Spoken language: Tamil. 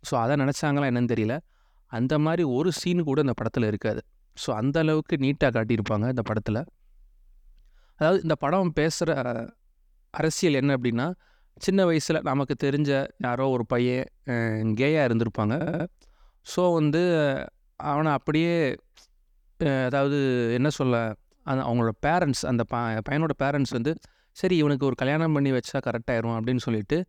ஸோ அதை நினச்சாங்களா என்னென்னு தெரியல அந்த மாதிரி ஒரு சீன் கூட இந்த படத்தில் இருக்காது ஸோ அந்தளவுக்கு நீட்டாக காட்டியிருப்பாங்க இந்த படத்தில் அதாவது இந்த படம் பேசுகிற அரசியல் என்ன அப்படின்னா சின்ன வயசில் நமக்கு தெரிஞ்ச யாரோ ஒரு பையன் கேயாக இருந்திருப்பாங்க ஸோ வந்து அவனை அப்படியே அதாவது என்ன சொல்ல அவங்களோட பேரண்ட்ஸ் அந்த பையனோட பேரண்ட்ஸ் வந்து சரி இவனுக்கு ஒரு கல்யாணம் பண்ணி வச்சா ஆயிடும் அப்படின்னு சொல்லிவிட்டு